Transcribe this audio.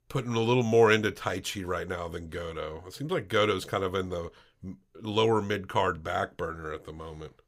putting a little more into Tai Chi right now than Godo. It seems like Godo's kind of in the lower mid card back burner at the moment.